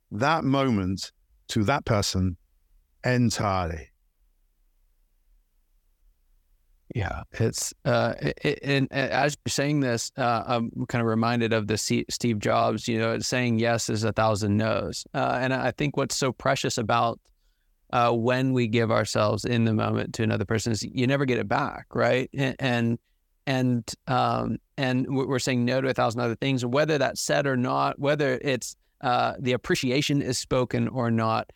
that moment to that person entirely. Yeah, it's, uh, it, it, and as you're saying this, uh, I'm kind of reminded of the C- Steve Jobs, you know, saying yes is a thousand no's. Uh, and I think what's so precious about uh, when we give ourselves in the moment to another person is you never get it back, right? And, and and um, and we're saying no to a thousand other things. Whether that's said or not, whether it's uh, the appreciation is spoken or not,